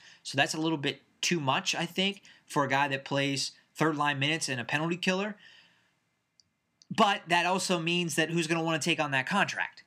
So that's a little bit too much, I think, for a guy that plays third line minutes and a penalty killer. But that also means that who's going to want to take on that contract?